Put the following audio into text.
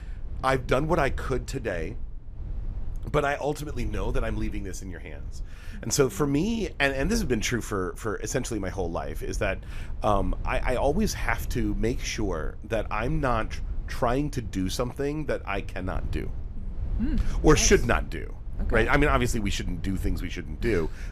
I've done what I could today but I ultimately know that I'm leaving this in your hands. And so for me, and, and this has been true for, for essentially my whole life is that, um, I, I always have to make sure that I'm not tr- trying to do something that I cannot do mm-hmm. or yes. should not do. Okay. Right. I mean, obviously we shouldn't do things we shouldn't do,